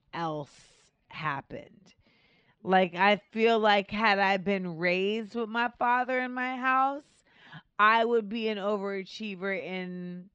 else happened. Like, I feel like, had I been raised with my father in my house, I would be an overachiever in